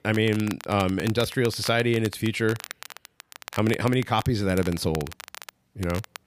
I mean, um, industrial society in its future. How many how many copies of that have been sold? You know,